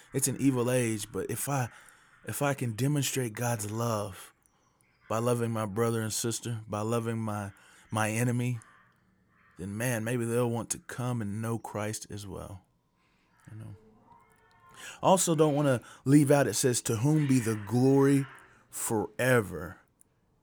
it's an evil age but if i if i can demonstrate god's love by loving my brother and sister by loving my my enemy then man maybe they'll want to come and know christ as well you know also don't want to leave out it says to whom be the glory forever